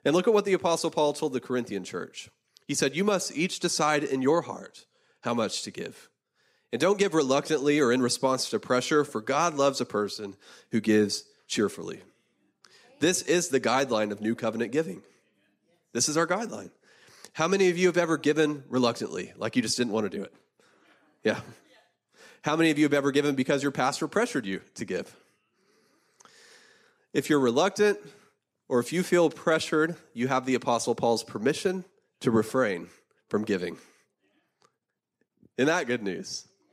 And look at what the Apostle Paul told the Corinthian church. He said, You must each decide in your heart how much to give. And don't give reluctantly or in response to pressure, for God loves a person who gives cheerfully. This is the guideline of new covenant giving, this is our guideline how many of you have ever given reluctantly like you just didn't want to do it yeah how many of you have ever given because your pastor pressured you to give if you're reluctant or if you feel pressured you have the apostle paul's permission to refrain from giving isn't that good news